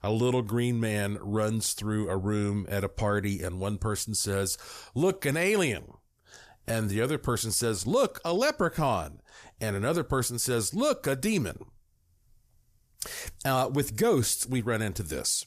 a little green man runs through a room at a party and one person says look an alien and the other person says look a leprechaun and another person says look a demon uh, with ghosts, we run into this.